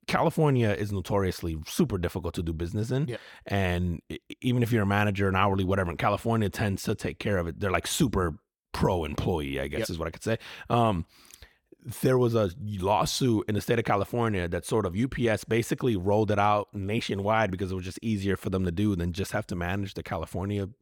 California is notoriously super difficult to do business in. Yeah. And even if you're a manager, an hourly, whatever, in California tends to take care of it. They're like super pro employee i guess yep. is what i could say um, there was a lawsuit in the state of california that sort of ups basically rolled it out nationwide because it was just easier for them to do than just have to manage the california yep.